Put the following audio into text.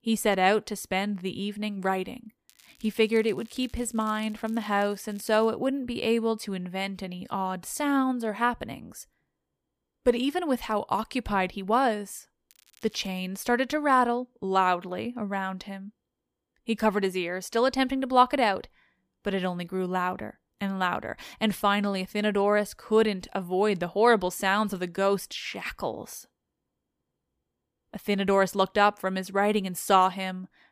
he set out to spend the evening writing he figured it would keep his mind from the house and so it wouldn't be able to invent any odd sounds or happenings but even with how occupied he was the chain started to rattle loudly around him he covered his ears still attempting to block it out but it only grew louder and louder and finally athenodorus couldn't avoid the horrible sounds of the ghost shackles. athenodorus looked up from his writing and saw him